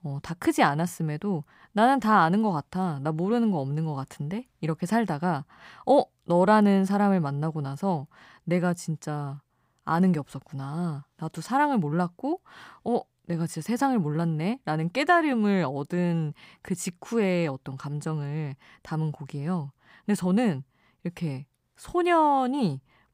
어, 다 크지 않았음에도 나는 다 아는 것 같아. 나 모르는 거 없는 것 같은데? 이렇게 살다가, 어, 너라는 사람을 만나고 나서 내가 진짜 아는 게 없었구나. 나도 사랑을 몰랐고, 어, 내가 진짜 세상을 몰랐네? 라는 깨달음을 얻은 그 직후의 어떤 감정을 담은 곡이에요. 근데 저는 이렇게 소년이